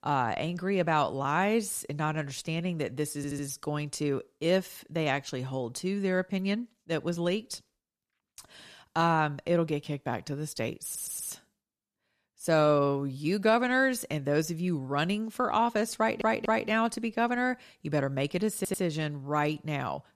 uh, angry about lies and not understanding that this is going to, if they actually hold to their opinion that was leaked, um, it'll get kicked back to the states so you governors and those of you running for office right now to be governor you better make a decision right now